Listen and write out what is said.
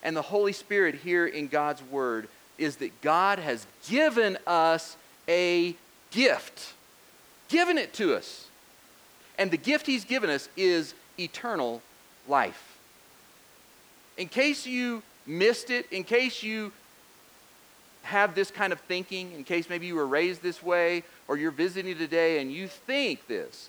and the holy spirit here in god's word is that god has given us a gift given it to us and the gift he's given us is eternal life in case you missed it in case you have this kind of thinking in case maybe you were raised this way or you're visiting today and you think this